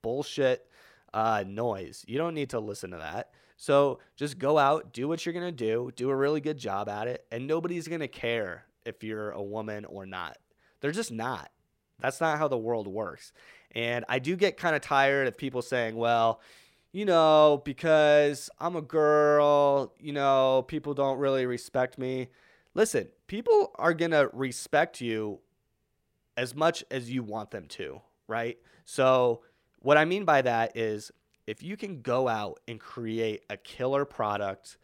bullshit uh, noise. You don't need to listen to that. So just go out, do what you're gonna do, do a really good job at it, and nobody's gonna care if you're a woman or not. They're just not. That's not how the world works. And I do get kind of tired of people saying, well, you know, because I'm a girl, you know, people don't really respect me. Listen, people are going to respect you as much as you want them to. Right. So, what I mean by that is if you can go out and create a killer product